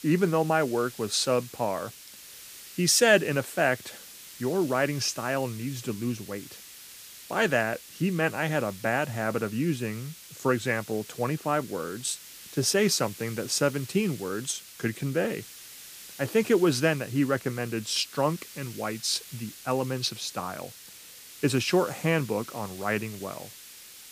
even though my work was subpar. He said, in effect, your writing style needs to lose weight. By that, he meant I had a bad habit of using, for example, 25 words to say something that 17 words could convey. I think it was then that he recommended Strunk and White's The Elements of Style. It's a short handbook on writing well.